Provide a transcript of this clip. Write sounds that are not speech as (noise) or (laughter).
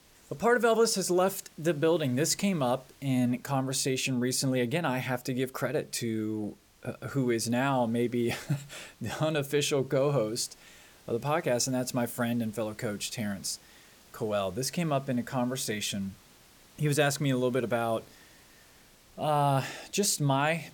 a part of elvis has left the building this came up in conversation recently again i have to give credit to uh, who is now maybe (laughs) the unofficial co-host of the podcast and that's my friend and fellow coach terrence coel this came up in a conversation he was asking me a little bit about uh, just my